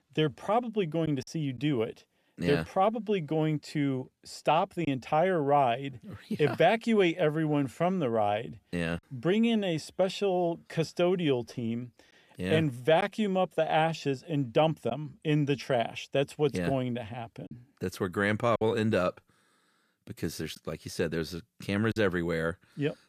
they're probably going to see you do it. Yeah. They're probably going to stop the entire ride, yeah. evacuate everyone from the ride, yeah. bring in a special custodial team, yeah. and vacuum up the ashes and dump them in the trash. That's what's yeah. going to happen. That's where Grandpa will end up, because there's, like you said, there's uh, cameras everywhere. Yep.